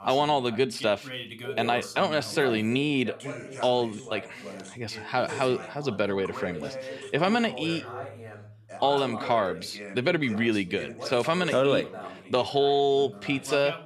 i want all the good stuff and I, I don't necessarily need all like i guess how, how, how's a better way to frame this if i'm going to eat all them carbs they better be really good so if i'm going to totally. eat the whole pizza